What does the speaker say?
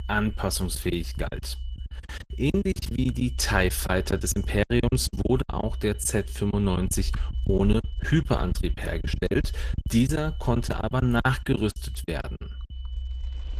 anpassungsfähig galt. Ähnlich wie die TIE Fighter des Imperiums wurde auch der Z95 ohne Hyperantrieb hergestellt, dieser konnte aber nachgerüstet werden.